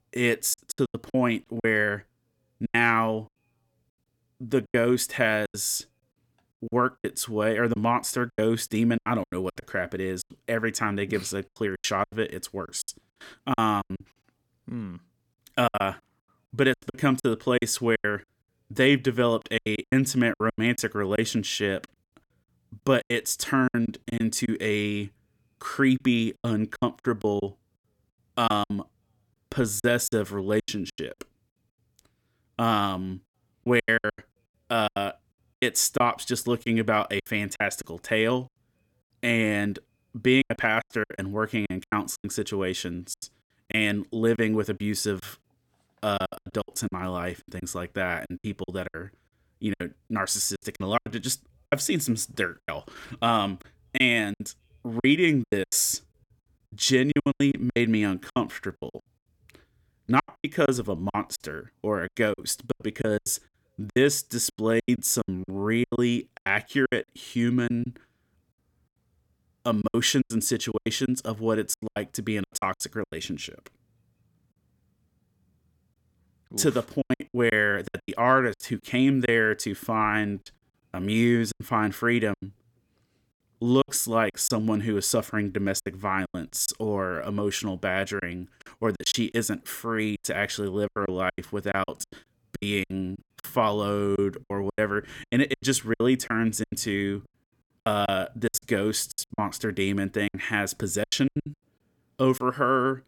it's to the point where now the ghost has worked its way or the monster, ghost, demon, I don't know what the crap it is. Every time they give us a clear shot of it, it's worse. Um mm. uh, but it's become to the place where they've developed a intimate romantic relationship, but it's turned into a Creepy, uncomfortable, um, possessive relationship, um, where, uh, it stops just looking about a fantastical tale and being a pastor and working in counseling situations and living with abusive, uh, adults in my life and things like that and people that are, you know, narcissistic and a lot of just, I've seen some dirt, y'all, um, and, reading this genuinely made me uncomfortable not because of a monster or a ghost but because this displayed some really accurate human emotions and situations of what it's like to be in a toxic relationship Oof. to the point where that the artist who came there to find amuse and find freedom looks like someone who is suffering domestic violence or emotional badgering or that she isn't free to actually live her life without being followed or whatever and it, it just really turns into uh this ghost, monster demon thing has possession over her